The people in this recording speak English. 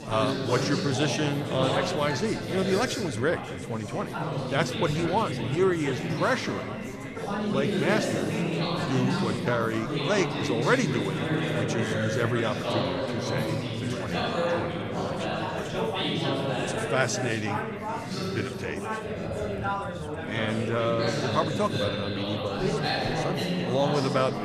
Uh, what's your position on XYZ? You know, the election was rigged in 2020. That's what he wants. And here he is pressuring Blake Masters. To do what Carrie Lake is already doing, which is use every opportunity to say the 2020 election was rigged. It's a fascinating bit of tape. And uh, we'll probably talk about it on Media Buzz on Sunday, along with about